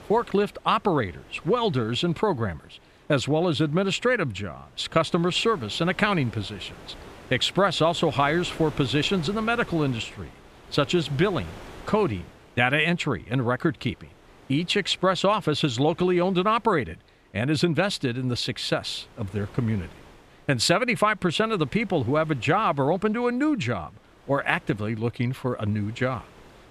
forklift operators, welders, and programmers, as well as administrative jobs, customer service, and accounting positions. Express also hires for positions in the medical industry, such as billing, coding, data entry, and record keeping. Each Express office is locally owned and operated and is invested in the success of their community. And 75% of the people who have a job are open to a new job or actively looking for a new job.